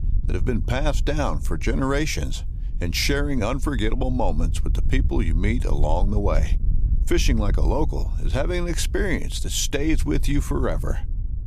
that have been passed down for generations and sharing unforgettable moments with the people you meet along the way. Fishing like a local is having an experience that stays with you forever.